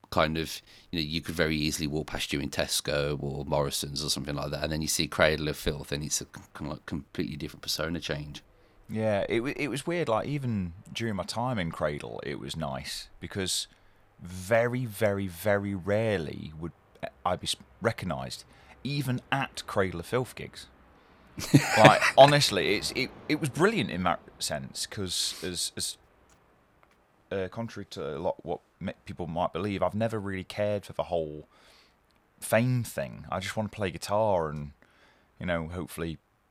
Kind Of you know, you could very easily walk past you in Tesco or Morrison's or something like that, and then you see Cradle of Filth, and it's a kind of like completely different persona change. Yeah, it, it was weird, like, even during my time in Cradle, it was nice because very, very, very rarely would I be recognized even at Cradle of Filth gigs. Like, honestly, it's, it, it was brilliant in that sense because as. as uh, contrary to a lot of what people might believe, I've never really cared for the whole fame thing. I just want to play guitar and, you know, hopefully